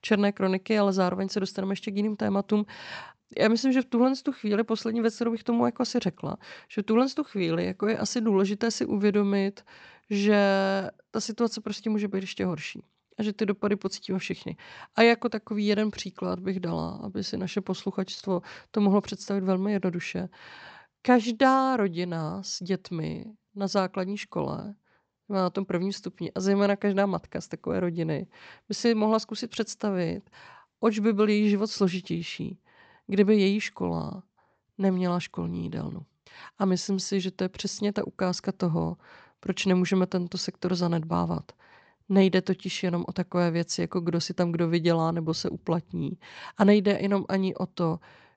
černé kroniky, ale zároveň se dostaneme ještě k jiným tématům. Já myslím, že v tuhle z tu chvíli, poslední věc, kterou bych tomu jako asi řekla, že v tuhle z tu chvíli jako je asi důležité si uvědomit, že ta situace prostě může být ještě horší. A že ty dopady pocítí všichni. A jako takový jeden příklad bych dala, aby si naše posluchačstvo to mohlo představit velmi jednoduše. Každá rodina s dětmi na základní škole, má na tom prvním stupni, a zejména každá matka z takové rodiny, by si mohla zkusit představit, oč by byl její život složitější, kdyby její škola neměla školní jídelnu. A myslím si, že to je přesně ta ukázka toho, proč nemůžeme tento sektor zanedbávat. Nejde totiž jenom o takové věci, jako kdo si tam kdo vydělá nebo se uplatní. A nejde jenom ani o to,